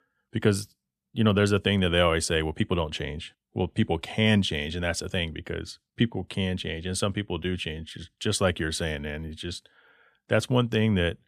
because you know, there's a thing that they always say. Well, people don't change. Well, people can change, and that's the thing because people can change, and some people do change, it's just like you're saying. And it's just that's one thing that.